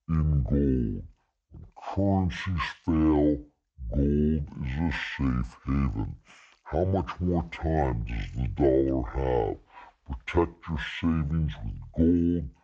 In gold. When currencies fail, gold is a safe haven. How much more time does the dollar have? Protect your savings with gold.